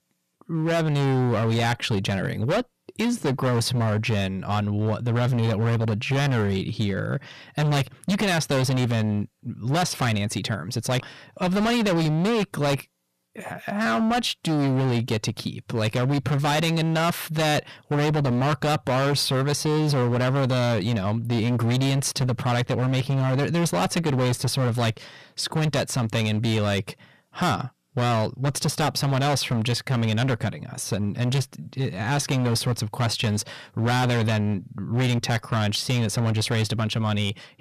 revenue are we actually generating? What is the gross margin on what the revenue that we're able to generate here? And like, you can ask those in even less financy terms. It's like, of the money that we make, like, how much do we really get to keep? Like, are we providing enough that we're able to mark up our services or whatever the, you know, the ingredients to the product that we're making are? There, there's lots of good ways to sort of like squint at something and be like, huh. Well, what's to stop someone else from just coming and undercutting us? And, and just asking those sorts of questions rather than reading TechCrunch, seeing that someone just raised a bunch of money,